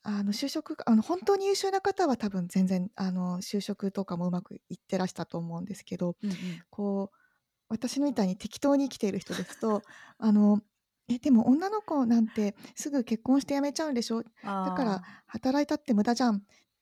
あの就職あの本当に優秀な方は多分全然あの就職とかもうまくいってらしたと思うんですけど、うんうん、こう私のみたいに適当に生きている人ですと あのえでも女の子なんてすぐ結婚して辞めちゃうんでしょ だから働いたって無駄じゃん